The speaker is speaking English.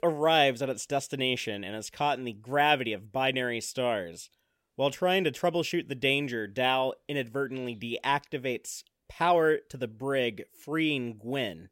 arrives at its destination and is caught in the gravity of binary stars. While trying to troubleshoot the danger, Dal inadvertently deactivates power to the brig, freeing Gwyn.